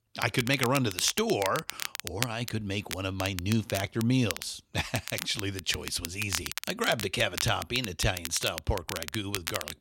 I could make a run to the store. Or I could make one of my new Factor meals. Actually, the choice was easy. I grabbed a cavatappi, an Italian-style pork ragu with garlic